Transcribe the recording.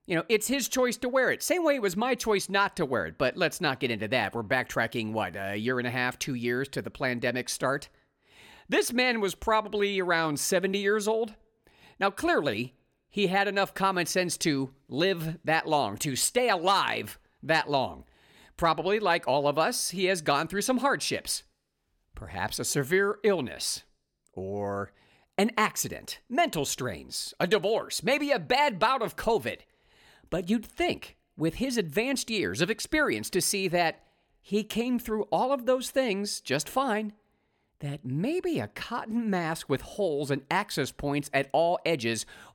you know, it's his choice to wear it. Same way it was my choice not to wear it, but let's not get into that. We're backtracking, what, a year and a half, two years to the pandemic start? This man was probably around 70 years old. Now, clearly, he had enough common sense to live that long, to stay alive that long. Probably, like all of us, he has gone through some hardships. Perhaps a severe illness or an accident, mental strains, a divorce, maybe a bad bout of COVID. But you'd think, with his advanced years of experience, to see that he came through all of those things just fine, that maybe a cotton mask with holes and access points at all edges